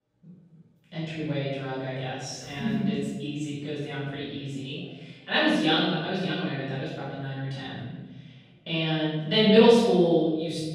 entryway drug i guess and it's easy it goes down pretty easy and i was young when i was young when i read that it was probably nine or ten and then middle school you